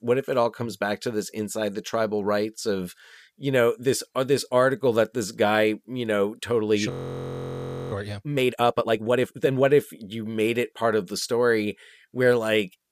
what if it all comes back to this inside the tribal rights of, you know this uh, this article that this guy you know totally sure, yeah. made up. But like, what if then? What if you made it part of the story, where like